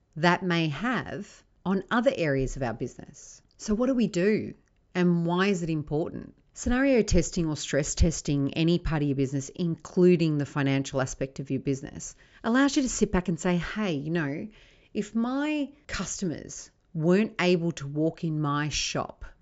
that may have on other areas of our business so what do we do and why is it important scenario testing or stress testing any part of your business including the financial aspect of your business allows you to sit back and say hey you know if my customers Weren't able to walk in my shop,